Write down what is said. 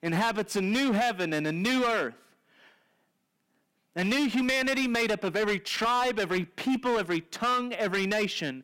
inhabits a new heaven and a new earth, a new humanity made up of every tribe, every people, every tongue, every nation.